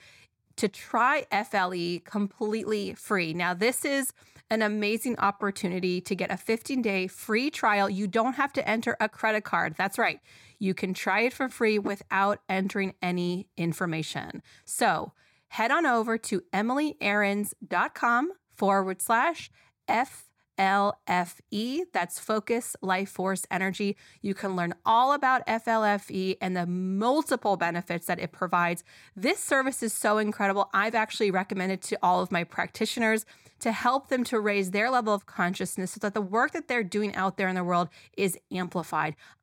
to try FLE completely free. Now, this is an amazing opportunity to get a 15-day free trial. You don't have to enter a credit card. That's right. You can try it for free without entering any information. So head on over to emilyarons.com forward slash F. LFE that's focus life force energy you can learn all about FLFE and the multiple benefits that it provides this service is so incredible i've actually recommended to all of my practitioners to help them to raise their level of consciousness so that the work that they're doing out there in the world is amplified